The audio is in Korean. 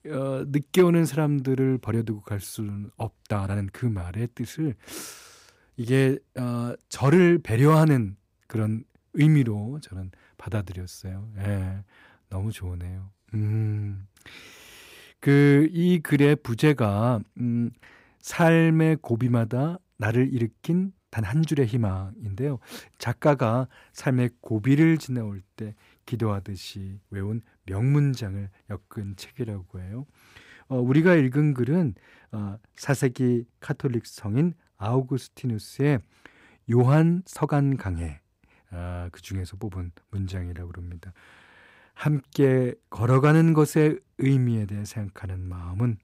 늦게 오는 사람들을 버려두고 갈 수는 없다라는 그 말의 뜻을. 이게 어 저를 배려하는 그런 의미로 저는 받아들였어요. 예. 너무 좋으네요. 음. 그이 글의 부제가 음 삶의 고비마다 나를 일으킨 단한 줄의 희망인데요. 작가가 삶의 고비를 지나올 때 기도하듯이 외운 명문장을 엮은 책이라고 해요. 어 우리가 읽은 글은 어 사색이 카톨릭 성인 아우구스티누스의 요한 서간 강해 아, 그 중에서 뽑은 문장이라고 합니다. 함께 걸어가는 것의 의미에 대해 생각하는 마음은